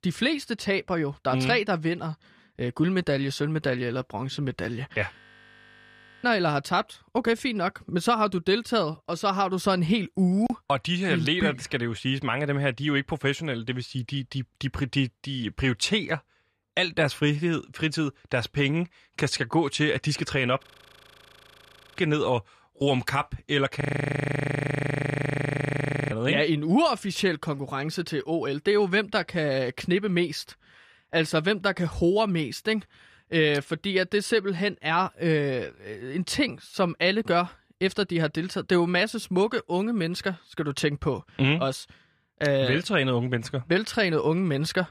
de fleste taber jo der er mm. tre der vinder guldmedalje, sølmedalje eller bronzemedalje. Ja. vinder eller har tabt, okay fint nok, men så har du deltaget og så har du så en hel uge. Og de her lederne skal det jo sige, mange af dem her, de er jo ikke professionelle, det vil sige de de de, de, de prioriterer alt deres fritid, fritid, deres penge, kan skal gå til, at de skal træne op skal ned og om kap, eller kast andet, ikke? Ja, en uofficiel konkurrence til OL, det er jo, hvem der kan knippe mest. Altså, hvem der kan hore mest, ikke? Øh, fordi at det simpelthen er øh, en ting, som alle gør, efter de har deltaget. Det er jo masser masse smukke, unge mennesker, skal du tænke på. Mm. Øh, veltrænede unge mennesker. veltrænede unge mennesker.